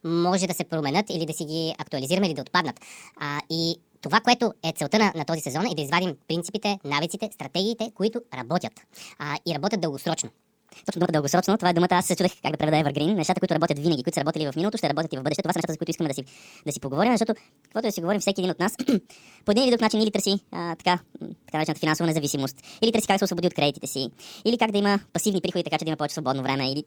може да се променят или да си ги актуализираме или да отпаднат. А, и това, което е целта на, на, този сезон е да извадим принципите, навиците, стратегиите, които работят. А, и работят дългосрочно. Точно думата дългосрочно. Това е думата. Аз се чудах как да преведа Evergreen. Нещата, които работят винаги, които са работили в миналото, ще работят и в бъдеще. Това са нещата, за които искаме да си, да си поговорим. Защото, каквото и е да си говорим, всеки един от нас по един или друг начин или търси а, така, така наречената финансова независимост, или търси да как да се освободи от кредитите си, или как да има пасивни приходи, така че да има повече свободно време, или